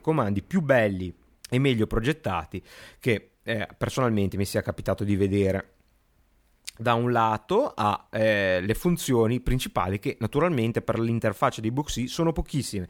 più belli e meglio progettati, che eh, personalmente mi sia capitato di vedere. Da un lato ha eh, le funzioni principali che naturalmente per l'interfaccia di Boxy sono pochissime,